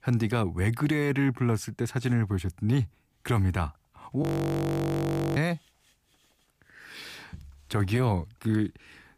현디가 왜 그래를 불렀을 때 사진을 보셨더니, 그럽니다 와, 생겼네. 저기요, 그.